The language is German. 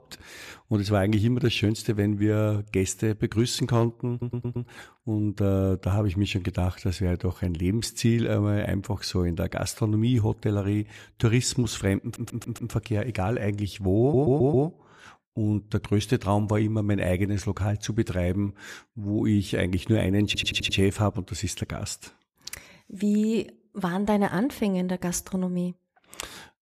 Und es war eigentlich immer das Schönste, wenn wir Gäste begrüßen konnten. Und da habe ich mir schon gedacht, das wäre doch ein Lebensziel, einfach so in der Gastronomie, Hotellerie, Tourismus, Fremdenverkehr, egal eigentlich wo. Und der größte Traum war immer, mein eigenes Lokal zu betreiben, wo ich eigentlich nur einen Chef habe und das ist der Gast. Wie waren deine Anfänge in der Gastronomie?